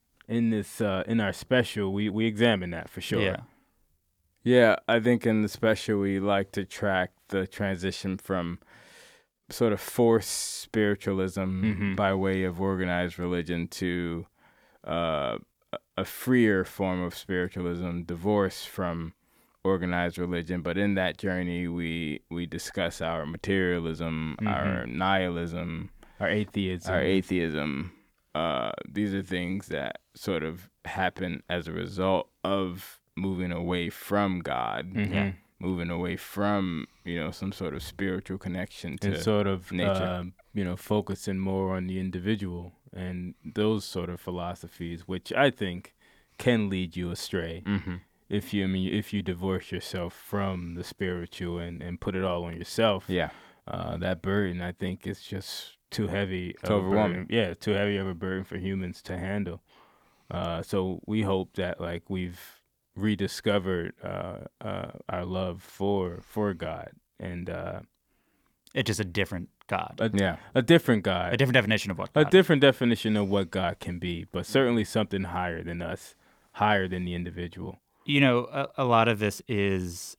in this uh, in our special, we we examine that for sure. Yeah. Yeah, I think in the special we like to track the transition from sort of forced spiritualism mm-hmm. by way of organized religion to uh, a freer form of spiritualism, divorced from organized religion. But in that journey, we we discuss our materialism, mm-hmm. our nihilism, our atheism, our atheism. Uh, these are things that sort of happen as a result of moving away from god mm-hmm. moving away from you know some sort of spiritual connection to and sort of nature. Uh, you know focusing more on the individual and those sort of philosophies which i think can lead you astray mm-hmm. if you I mean if you divorce yourself from the spiritual and and put it all on yourself yeah uh, that burden i think is just too heavy it's overwhelming burden, yeah too heavy of a burden for humans to handle uh, so we hope that like we've rediscovered uh, uh, our love for for god and uh, it's just a different god a, yeah a different god a different definition of what god a different is. definition of what god can be but certainly something higher than us higher than the individual you know a, a lot of this is